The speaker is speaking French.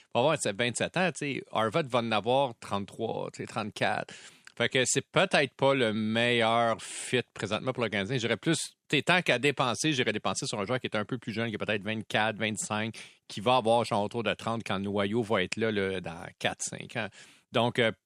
va avoir 27 ans, Horvat va en avoir 33, 34. Fait que c'est peut-être pas le meilleur fit présentement pour le J'aurais plus, t'es temps tant qu'à dépenser, j'aurais dépenser sur un joueur qui est un peu plus jeune, qui est peut-être 24, 25, qui va avoir son retour de 30 quand le noyau va être là, là dans 4-5 ans. Donc,